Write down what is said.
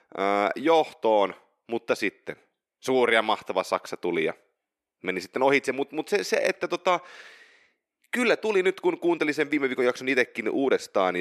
johtoon, mutta sitten suuri ja mahtava Saksa tuli ja meni sitten ohitse. Mutta mut se, se, että tota, kyllä tuli nyt, kun kuuntelin sen viime viikon jakson itekin uudestaan